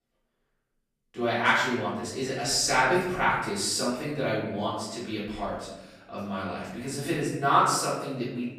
Do I actually want this? Is a Sabbath practice something that I want to be a part of? Of my life, because if it is not something that we